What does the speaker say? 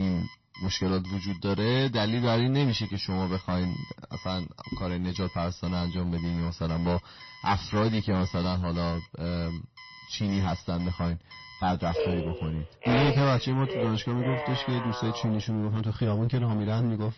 مشکلات وجود داره دلیل برای این نمیشه که شما بخواین اصلا کار نجات پرستانه انجام بدین یا مثلا با افرادی که مثلا حالا چینی هستن بخواین بد رفتاری بکنید اینایی که بچه ما تو دانشگاه میگفتش که دوستای چینیشون میگفتن تو خیابون که راه میرن